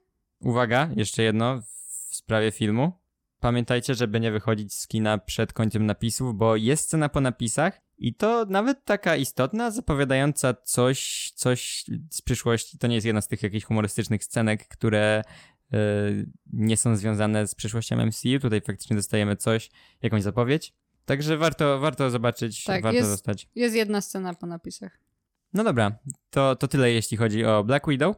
Uwaga, jeszcze jedno w sprawie filmu. Pamiętajcie, żeby nie wychodzić z kina przed końcem napisów, bo jest scena po napisach i to nawet taka istotna, zapowiadająca coś, coś z przyszłości. To nie jest jedna z tych jakichś humorystycznych scenek, które yy, nie są związane z przyszłością MCU. Tutaj faktycznie dostajemy coś, jakąś zapowiedź. Także warto, warto zobaczyć. Tak, warto jest, zostać. Jest jedna scena po napisach. No dobra, to, to tyle, jeśli chodzi o Black Widow.